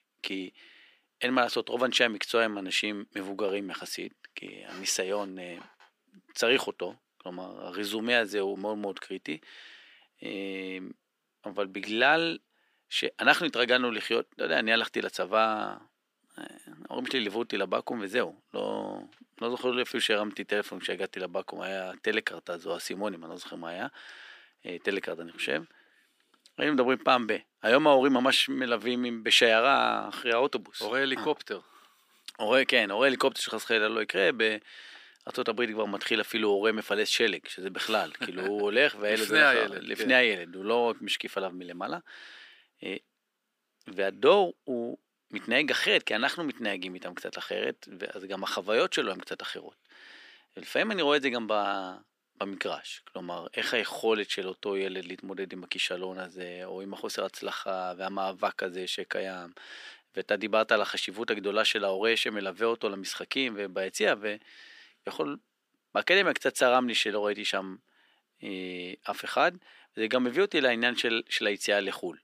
כי... אין מה לעשות, רוב אנשי המקצוע הם אנשים מבוגרים יחסית, כי הניסיון אה, צריך אותו, כלומר, הריזומה הזה הוא מאוד מאוד קריטי. אה, אבל בגלל שאנחנו התרגלנו לחיות, לא יודע, אני הלכתי לצבא, האמורים אה, שלי ליוו אותי לבקו"ם וזהו, לא, לא זוכר לי אפילו שהרמתי טלפון כשהגעתי לבקו"ם, היה טלקרט אז או אסימונים, אני לא זוכר מה היה, אה, טלקרט אני חושב, היינו מדברים פעם ב. היום ההורים ממש מלווים בשיירה אחרי האוטובוס. הורה הליקופטר. כן, הורה הליקופטר שחסכי אליה לא יקרה, בארה״ב כבר מתחיל אפילו הורה מפלס שלג, שזה בכלל, כאילו הוא הולך והילד... לפני הילד, לפני הילד, הוא לא רק משקיף עליו מלמעלה. והדור הוא מתנהג אחרת, כי אנחנו מתנהגים איתם קצת אחרת, ואז גם החוויות שלו הן קצת אחרות. ולפעמים אני רואה את זה גם ב... במגרש. כלומר, איך היכולת של אותו ילד להתמודד עם הכישלון הזה, או עם החוסר הצלחה והמאבק הזה שקיים. ואתה דיברת על החשיבות הגדולה של ההורה שמלווה אותו למשחקים וביציע, ויכול... באקדמיה קצת צרם לי שלא ראיתי שם אה, אף אחד. זה גם הביא אותי לעניין של, של היציאה לחו"ל.